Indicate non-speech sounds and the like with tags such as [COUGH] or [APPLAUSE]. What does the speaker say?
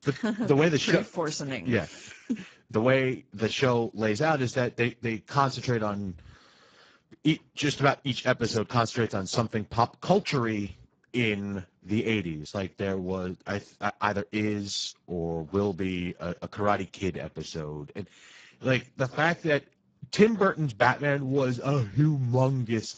But the way the [LAUGHS] <Pre-forcinging>. show, yeah, [LAUGHS] the way the show lays out is that they they concentrate on each just about each episode concentrates on something pop culturey in the eighties. Like there was, I th- either is or will be a, a Karate Kid episode, and like the fact that Tim Burton's Batman was a humongous